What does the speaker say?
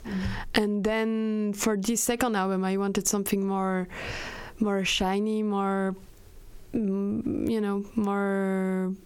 And then for this second album, I wanted something more, more shiny, more. You know,